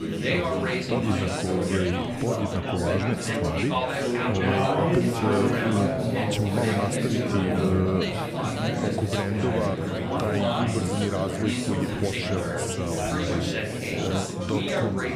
podjednako ovaj podjednako važne stvari. Ovaj opet uh, ćemo malo nastaviti uh, oko brendova taj ubrzani razvoj koji je počeo sa ovaj dotkom